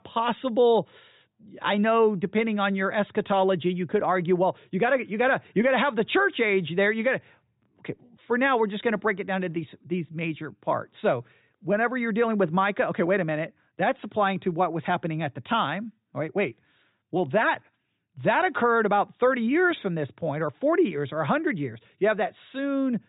possible i know depending on your eschatology you could argue well you gotta you gotta you gotta have the church age there you gotta okay for now we're just gonna break it down to these these major parts so whenever you're dealing with micah okay wait a minute that's applying to what was happening at the time all right wait well that that occurred about 30 years from this point or 40 years or 100 years you have that soon